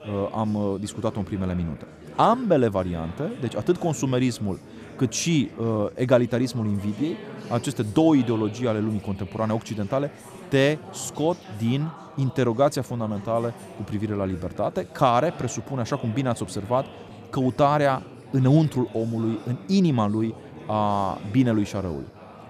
uh, am discutat-o în primele minute. Ambele variante, deci atât consumerismul cât și uh, egalitarismul invidiei, aceste două ideologii ale lumii contemporane occidentale te scot din interogația fundamentală cu privire la libertate, care presupune, așa cum bine ați observat, căutarea înăuntrul omului, în inima lui, a binelui și a răului.